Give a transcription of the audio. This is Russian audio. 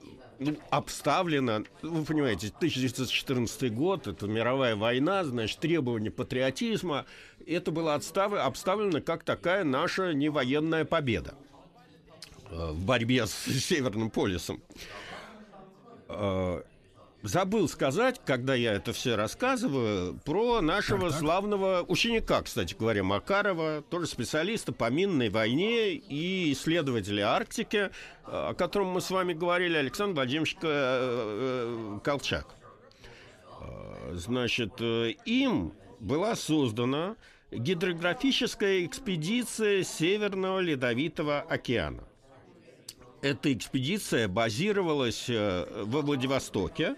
ну, обставлено, вы понимаете, 1914 год, это мировая война, значит, требования патриотизма, это было обставлено как такая наша невоенная победа в борьбе с Северным полисом. Забыл сказать, когда я это все рассказываю, про нашего славного ученика, кстати говоря, Макарова, тоже специалиста по минной войне и исследователя Арктики, о котором мы с вами говорили, Александр Владимирович Колчак. Значит, им была создана гидрографическая экспедиция Северного Ледовитого океана эта экспедиция базировалась во Владивостоке